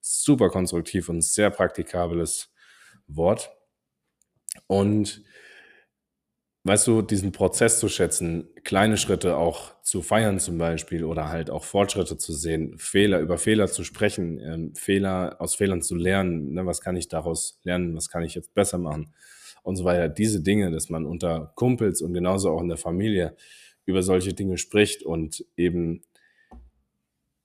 super konstruktiv und sehr praktikables Wort. Und weißt du, diesen Prozess zu schätzen, kleine Schritte auch zu feiern zum Beispiel oder halt auch Fortschritte zu sehen, Fehler über Fehler zu sprechen, äh, Fehler aus Fehlern zu lernen, ne, was kann ich daraus lernen, was kann ich jetzt besser machen und so weiter. Diese Dinge, dass man unter Kumpels und genauso auch in der Familie über solche Dinge spricht und eben